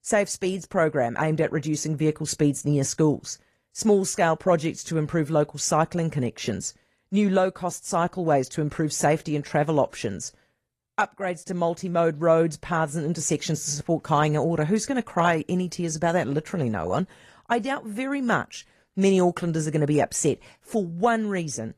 Safe speeds program aimed at reducing vehicle speeds near schools. Small scale projects to improve local cycling connections, new low cost cycleways to improve safety and travel options, upgrades to multi mode roads, paths, and intersections to support and order. Who's going to cry any tears about that? Literally no one. I doubt very much many Aucklanders are going to be upset for one reason